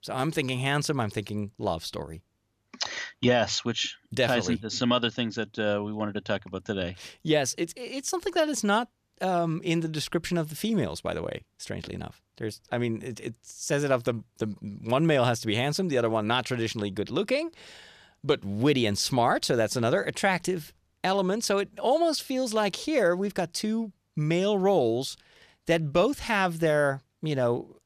so i'm thinking handsome i'm thinking love story yes which definitely ties into some other things that uh, we wanted to talk about today yes it's it's something that is not um, in the description of the females, by the way, strangely enough. There's, I mean, it, it says it of the, the one male has to be handsome, the other one not traditionally good looking, but witty and smart. So that's another attractive element. So it almost feels like here we've got two male roles that both have their, you know,